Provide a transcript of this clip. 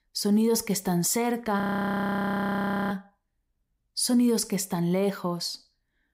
Sonidos que están cerca, sonidos que están lejos,